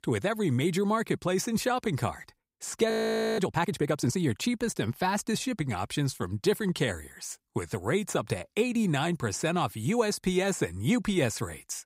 with every major marketplace and shopping cart. Schedule package pickups and see your cheapest and fastest shipping options from different carriers with rates up to 89% off USPS and UPS rates